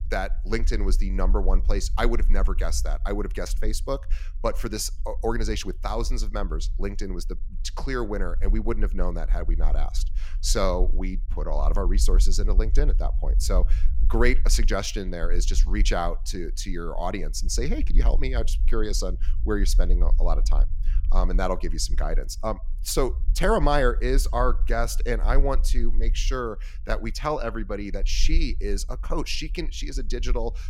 that LinkedIn was the number one place. I would have never guessed that. I would have guessed Facebook. But for this organization with thousands of members, LinkedIn was the clear winner. And we wouldn't have known that had we not asked. So we put a lot of our resources into LinkedIn at that point. So great a suggestion there is just reach out to, to your audience and say, Hey, can you help me? I'm just curious on where you're spending a lot of time. Um, and that'll give you some guidance. Um, so tara meyer is our guest and i want to make sure that we tell everybody that she is a coach she can she is a digital